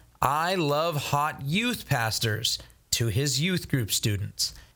I love hot youth pastors, to his youth group students.